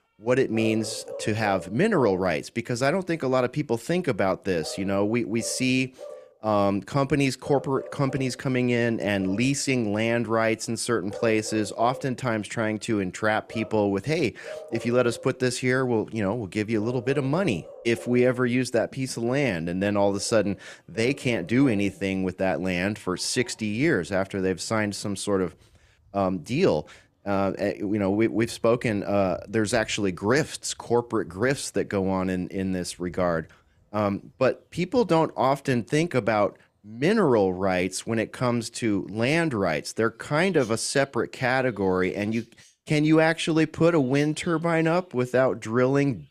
What it means to have mineral rights, because I don't think a lot of people think about this. You know, we, we see um, companies, corporate companies, coming in and leasing land rights in certain places. Oftentimes, trying to entrap people with, "Hey, if you let us put this here, we'll you know we'll give you a little bit of money if we ever use that piece of land." And then all of a sudden, they can't do anything with that land for sixty years after they've signed some sort of um, deal. Uh, you know, we, we've spoken. Uh, there's actually grifts, corporate grifts that go on in, in this regard, um, but people don't often think about mineral rights when it comes to land rights. They're kind of a separate category. And you can you actually put a wind turbine up without drilling